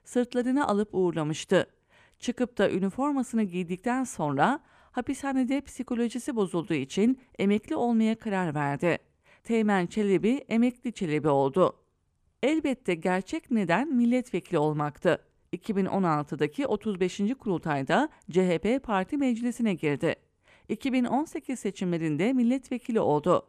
sırtlarını alıp uğurlamıştı. Çıkıp da üniformasını giydikten sonra hapishanede psikolojisi bozulduğu için emekli olmaya karar verdi. Teğmen Çelebi emekli Çelebi oldu. Elbette gerçek neden milletvekili olmaktı. 2016'daki 35. kurultayda CHP parti meclisine girdi. 2018 seçimlerinde milletvekili oldu.